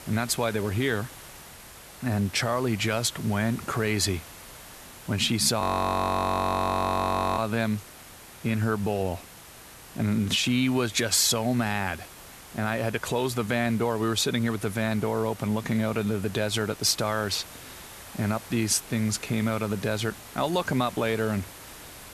and that's why they were here. And Charlie just went crazy when she saw them in her bowl, and she was just so mad. And I had to close the van door. We were sitting here with the van door open, looking out into the desert at the stars, and up these things came out of the desert. I'll look them up later. And